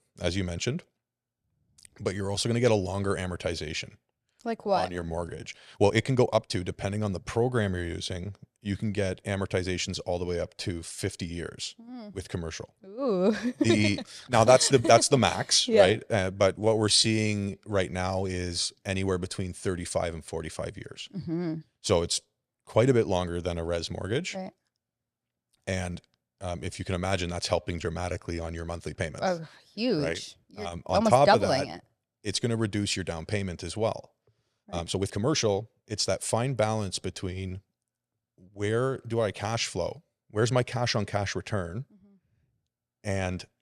as you mentioned but you're also going to get a longer amortization, like what on your mortgage? Well, it can go up to depending on the program you're using. You can get amortizations all the way up to 50 years mm. with commercial. Ooh. The, now that's the that's the max, yeah. right? Uh, but what we're seeing right now is anywhere between 35 and 45 years. Mm-hmm. So it's quite a bit longer than a RES mortgage. Right. And um, if you can imagine, that's helping dramatically on your monthly payments. payment. Uh, huge. Right? You're um, almost on top doubling of doubling it it's going to reduce your down payment as well. Right. Um, so with commercial, it's that fine balance between where do I cash flow? Where's my cash on cash return? Mm-hmm. And